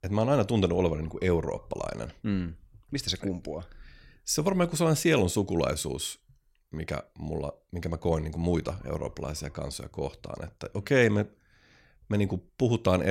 että mä oon aina tuntenut olevani niin eurooppalainen. Mm. Mistä se kumpuaa? Se on varmaan joku sellainen sielun sukulaisuus, mikä minkä mä koen niin muita eurooppalaisia kansoja kohtaan. Että okei, me, me niin puhutaan